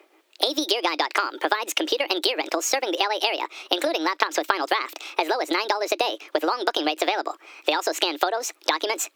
AVgearGuide.com provides computer and gear rentals serving the LA area, including laptops with final draft, as low as $9 a day, with long booking rates available they also scan photos documents